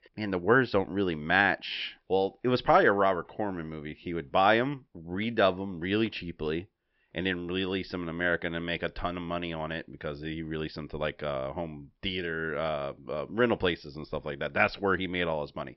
man, the words don't really match. Well, it was probably a Robert Corman movie. He would buy them, redub them really cheaply and then release them in america and make a ton of money on it because he released them to like uh, home theater uh, uh, rental places and stuff like that that's where he made all his money